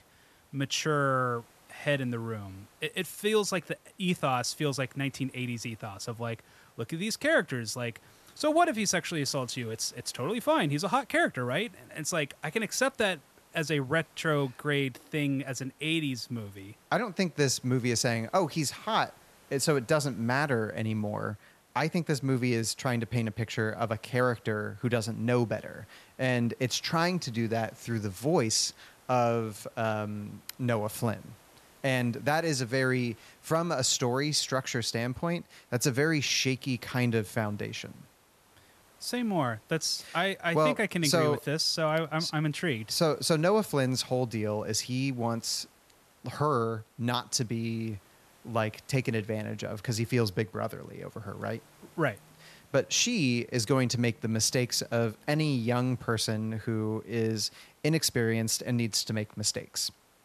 mature head in the room. It, it feels like the ethos feels like 1980s ethos of like, look at these characters. Like, so what if he sexually assaults you? It's, it's totally fine. He's a hot character, right? And it's like, I can accept that as a retrograde thing as an '80s movie. I don't think this movie is saying, "Oh, he's hot, so it doesn't matter anymore. I think this movie is trying to paint a picture of a character who doesn't know better. And it's trying to do that through the voice of um, Noah Flynn. And that is a very, from a story structure standpoint, that's a very shaky kind of foundation. Say more. That's I. I well, think I can agree so, with this. So I, I'm, I'm intrigued. So so Noah Flynn's whole deal is he wants her not to be like taken advantage of because he feels big brotherly over her, right? Right. But she is going to make the mistakes of any young person who is inexperienced and needs to make mistakes.